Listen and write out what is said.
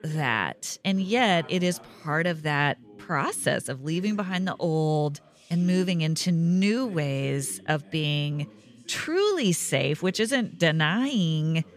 that. And yet it is part of that process of leaving behind the old and moving into new ways of being truly safe which isn't denying